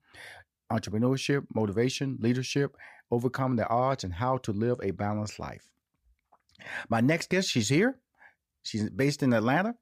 entrepreneurship, motivation, leadership, overcoming the odds, and how to live a balanced life. My next guest, she's here. She's based in Atlanta.